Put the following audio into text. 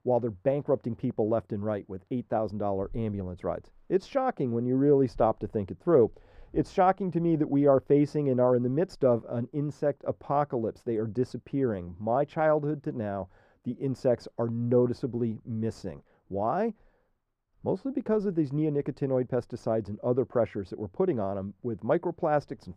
While they're bankrupting people left and right with $8,000 ambulance rides. It's shocking when you really stop to think it through. It's shocking to me that we are facing and are in the midst of an insect apocalypse. They are disappearing. My childhood to now, the insects are noticeably missing. Why? Mostly because of these neonicotinoid pesticides and other pressures that we're putting on them with microplastics and